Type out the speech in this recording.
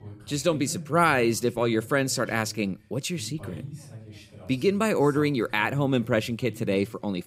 just don't be surprised if all your friends start asking what's your secret begin by ordering your at-home impression kit today for only